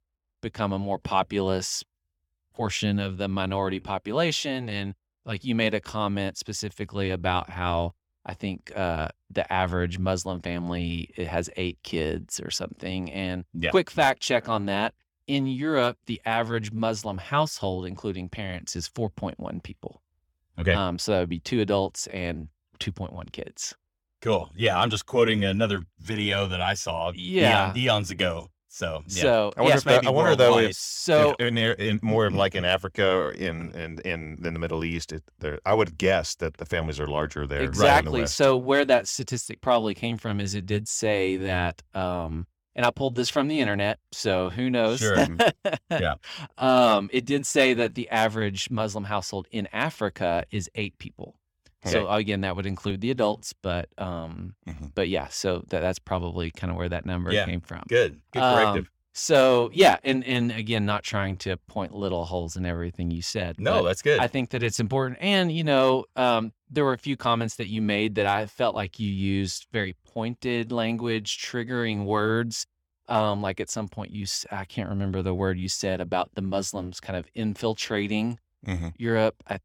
become a more populous portion of the minority population. And like you made a comment specifically about how I think uh, the average Muslim family has eight kids or something. And yeah. quick fact check on that in Europe, the average Muslim household, including parents, is 4.1 people. Okay. Um, so that would be two adults and 2.1 kids. Cool. Yeah, I'm just quoting another video that I saw, yeah, eons, eons ago. So, so yeah. I wonder, yes, if, uh, I wonder though white. if so in, in more of like in Africa or in in in the Middle East, it, I would guess that the families are larger there. Exactly. The so where that statistic probably came from is it did say that, um, and I pulled this from the internet. So who knows? Sure. yeah. Um, it did say that the average Muslim household in Africa is eight people. Okay. So again, that would include the adults, but um, mm-hmm. but yeah. So that, that's probably kind of where that number yeah. came from. Good, good. corrective. Um, so yeah, and, and again, not trying to point little holes in everything you said. No, that's good. I think that it's important. And you know, um, there were a few comments that you made that I felt like you used very pointed language, triggering words. Um, like at some point, you—I can't remember the word you said about the Muslims kind of infiltrating mm-hmm. Europe. I,